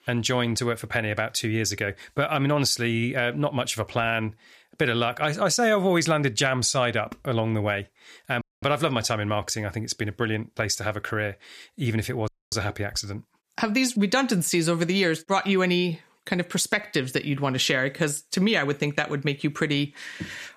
and join to work for Penny about two years ago. But I mean, honestly, uh, not much of a plan, a bit of luck. I, I say I've always landed jam side up along the way. Um, but I've loved my time in marketing. I think it's been a brilliant place to have a career, even if it was a happy accident. Have these redundancies over the years brought you any kind of perspectives that you'd want to share? Because to me, I would think that would make you pretty